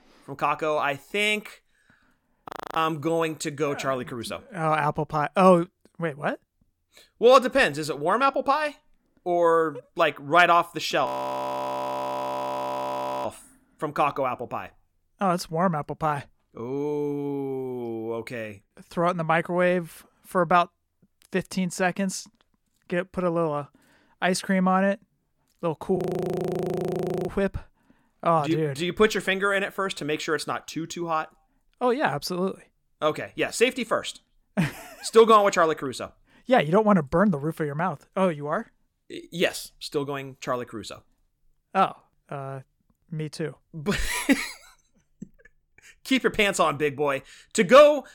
from Coco, I think I'm going to go Charlie Caruso. Oh, apple pie. Oh, wait, what? Well, it depends. Is it warm apple pie or like right off the shelf from Kako apple pie? Oh, it's warm apple pie. Oh, okay. Throw it in the microwave for about 15 seconds. Get, put a little uh, ice cream on it. Little cool whip. Oh do you, dude. do you put your finger in it first to make sure it's not too, too hot? Oh, yeah, absolutely. Okay, yeah, safety first. still going with Charlie Crusoe. Yeah, you don't want to burn the roof of your mouth. Oh, you are? Yes, still going Charlie Crusoe. Oh, uh, me too. Keep your pants on, big boy. To go